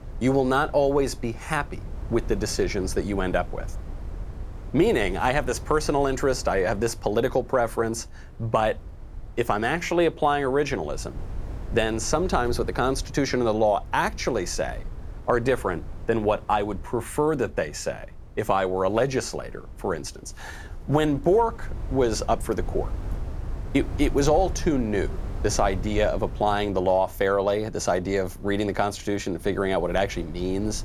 you will not always be happy with the decisions that you end up with. Meaning, I have this personal interest, I have this political preference, but if I'm actually applying originalism, then sometimes what the Constitution and the law actually say are different than what I would prefer that they say if I were a legislator, for instance. When Bork was up for the court, it, it was all too new, this idea of applying the law fairly, this idea of reading the Constitution and figuring out what it actually means,